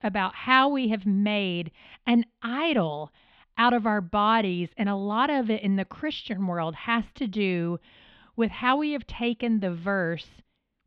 about how we have made an idol. Out of our bodies, and a lot of it in the Christian world has to do with how we have taken the verse,